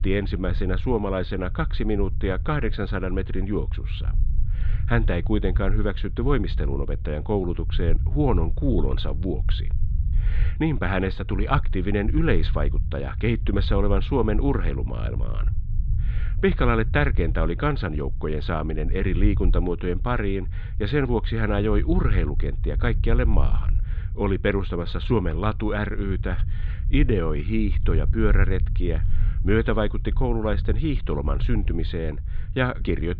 ensimmäisenä suomalaisena kaksi minuuttia 800 metrin juoksussa. Häntä ei kuitenkaan hyväksytty voimistelunopettajan koulutukseen huonon kuulonsa vuoksi. Niinpä hänestä tuli aktiivinen yleisvaikuttaja kehittymässä olevan Suomen urheilumaailmaan. Pihkalalle tärkeintä oli kansanjoukkojen saaminen eri liikuntamuotojen pariin ja sen vuoksi hän ajoi urheilukenttiä kaikkialle maahan. Oli perustamassa Suomen Latu rytä, ideoi hiihtoja ja pyöräretkiä, myötävaikutti koululaisten hiihtoloman syntymiseen ja